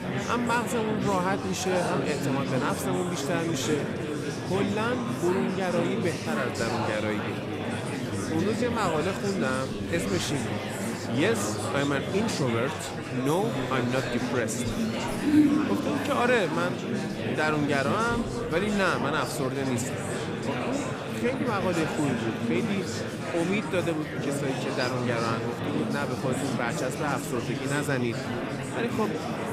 هم مغزمون راحت میشه هم اعتماد به نفسمون بیشتر میشه کلا برونگرایی بهتر از درونگراییه اون روز یه مقاله خوندم اسمش این بود Yes, I'm an introvert No, I'm not depressed گفته بود که آره من درونگرام ولی نه من افسرده نیستم خب این خیلی مقاله خوبی بود خیلی امید داده بود به کسایی که درونگرا گفته بود نه به خودتون بچسب به افسردگی نزنید ولی خب